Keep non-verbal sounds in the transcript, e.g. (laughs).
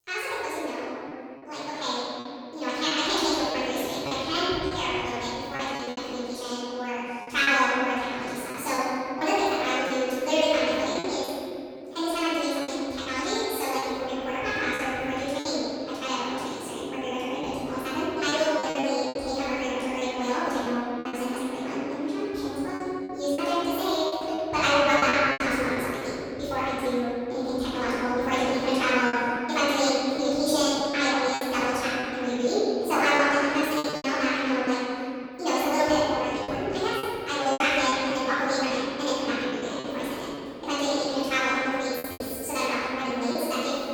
I also think once you know like okay, you know, I can't I can't change what Mercury's doing, but I can prepare a little bit before I do any kind of communication or travel or technology stuff. So one of the things that i will do to literally find my footing is anytime i'm doing something technology so like before we record our podcast or before i do a training i try to avoid trainings during mercury retrograde but it doesn't always happen mm-hmm. i will literally take a mercury retrograde oil which i know madison has a great one in her shop shameless plug use magic to save (laughs) but i will rub that on the tops and bottoms of my feet before i do anything technological before I do any kind of travel. If I'm doing communication, I always double check and reread. So I will often like, if I'm sending an email that I know like, you know, is a little bit more important, I guess, I will draft it and then walk away from it and then come back and reread it before I send it. If I'm doing Mm -hmm. any kind of travel, I will create space so that I'm not like running late so that if